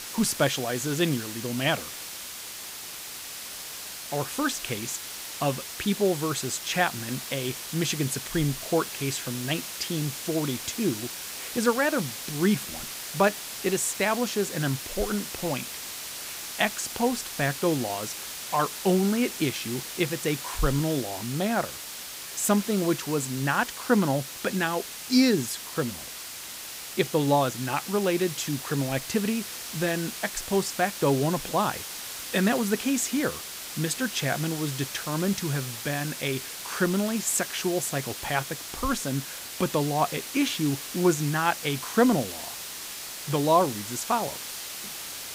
who specializes in your legal matter. Our first case of People v. Chapman, a Michigan Supreme Court case from 1942, is a rather brief one, but it establishes an important point. Ex post facto laws are only at issue if it's a criminal law matter, something which was not criminal but now is criminal. If the law is not related to criminal activity, then ex post facto won't apply. And that was the case here. Mr. Chapman was determined to have been a criminally sexual psychopathic person, but the law at issue was not a criminal law. The law reads as follows.